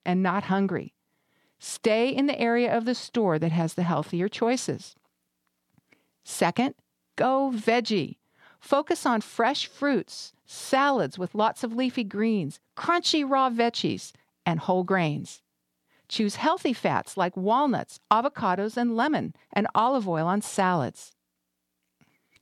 and not hungry. Stay in the area of the store that has the healthier choices. Second, go veggie. Focus on fresh fruits, salads with lots of leafy greens, crunchy raw veggies, and whole grains. Choose healthy fats like walnuts, avocados, and lemon, and olive oil on salads.